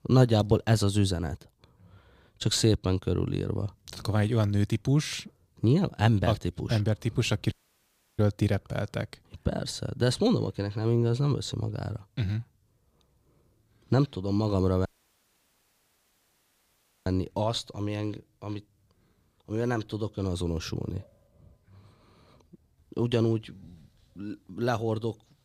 Nagyjából ez az üzenet, csak szépen körülírva. Tehát akkor van egy olyan típus, ember Embertípus. A embertípus, akiről tirepeltek. Persze, de ezt mondom, akinek nem igaz, nem veszi magára. Uh-huh. Nem tudom magamra venni azt, amilyen, amit. Én nem tudok ön azonosulni. Ugyanúgy lehordok